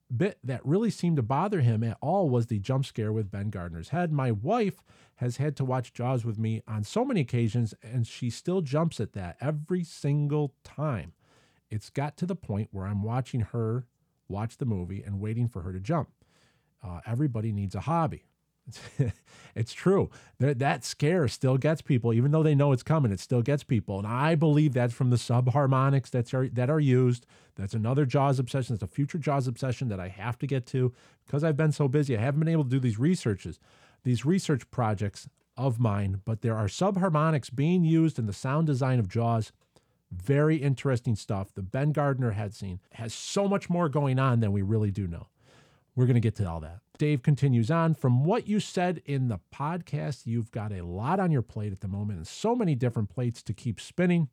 Bit that really seemed to bother him at all was the jump scare with Ben Gardner's head. My wife has had to watch Jaws with me on so many occasions, and she still jumps at that every single time. It's got to the point where I'm watching her watch the movie and waiting for her to jump. Uh, everybody needs a hobby. it's true. That scare still gets people. Even though they know it's coming, it still gets people. And I believe that from the subharmonics that are, that are used. That's another Jaws obsession. It's a future Jaws obsession that I have to get to because I've been so busy. I haven't been able to do these researches, these research projects of mine. But there are subharmonics being used in the sound design of Jaws. Very interesting stuff. The Ben Gardner head scene it has so much more going on than we really do know. We're going to get to all that. Dave continues on. From what you said in the podcast, you've got a lot on your plate at the moment and so many different plates to keep spinning.